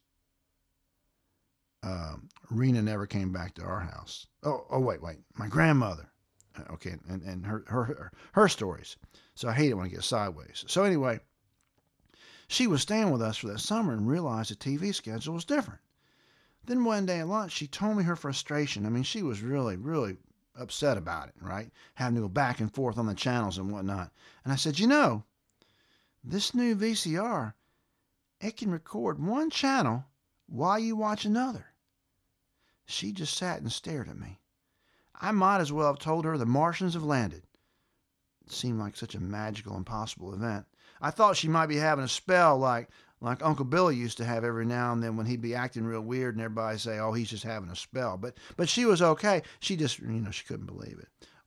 Uh, Rena never came back to our house. Oh oh wait wait. My grandmother. Okay, and, and her her her stories. So I hate it when I get sideways. So anyway she was staying with us for that summer and realized the tv schedule was different. then one day at lunch she told me her frustration. i mean she was really, really upset about it, right, having to go back and forth on the channels and whatnot. and i said, you know, this new vcr, it can record one channel while you watch another. she just sat and stared at me. i might as well have told her the martians have landed. it seemed like such a magical, impossible event. I thought she might be having a spell like like Uncle Billy used to have every now and then when he'd be acting real weird and everybody would say oh he's just having a spell but, but she was okay she just you know she couldn't believe it